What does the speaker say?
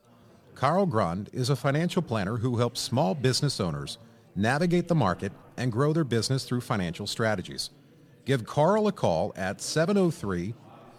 Carl Grund is a financial planner who helps small business owners navigate the market and grow their business through financial strategies. Give Carl a call at